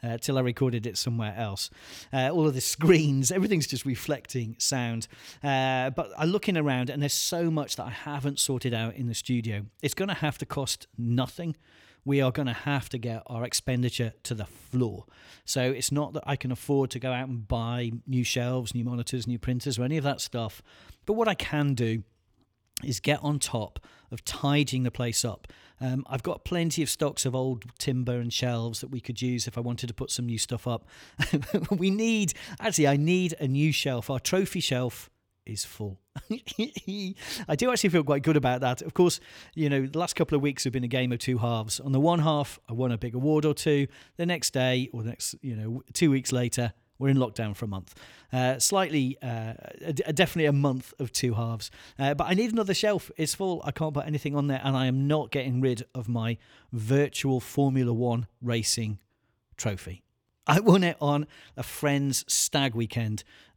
uh, till I recorded it somewhere else. Uh, all of the screens everything's just reflecting sound uh, but I'm looking around and there's so much that I haven't sorted out in the studio it's going to have to cost nothing. We are going to have to get our expenditure to the floor. So it's not that I can afford to go out and buy new shelves, new monitors, new printers, or any of that stuff. But what I can do is get on top of tidying the place up. Um, I've got plenty of stocks of old timber and shelves that we could use if I wanted to put some new stuff up. we need, actually, I need a new shelf. Our trophy shelf. Is full. I do actually feel quite good about that. Of course, you know, the last couple of weeks have been a game of two halves. On the one half, I won a big award or two. The next day, or the next, you know, two weeks later, we're in lockdown for a month. Uh, slightly, uh, a, a, definitely a month of two halves. Uh, but I need another shelf. It's full. I can't put anything on there. And I am not getting rid of my virtual Formula One racing trophy. I won it on a friend's stag weekend